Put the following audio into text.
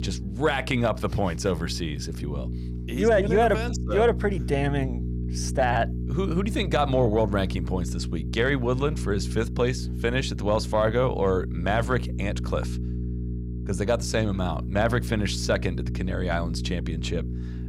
just racking up the points overseas, if you will. You had, you, defense, had a, so. you had a pretty damning stat. Who, who do you think got more world ranking points this week? Gary Woodland for his fifth place finish at the Wells Fargo or Maverick Antcliffe? Because they got the same amount. Maverick finished second at the Canary Islands Championship.